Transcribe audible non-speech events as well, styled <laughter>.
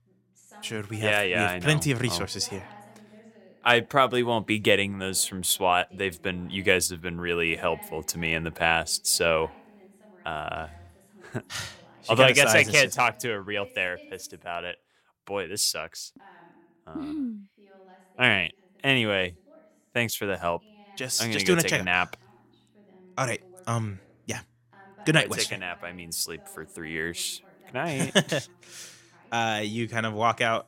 i'm sure we have, yeah, yeah, we have plenty know. of resources um, here i probably won't be getting those from swat they've been you guys have been really helpful to me in the past so uh, <laughs> She Although I guess I can't talk to a real therapist about it. Boy, this sucks. Uh, mm. All right. Anyway, thanks for the help. Just, I'm just go doing take a check. Just a nap. All right. Um, yeah. Good night, I take night. a nap. I mean sleep for three years. Good night. <laughs> <laughs> uh you kind of walk out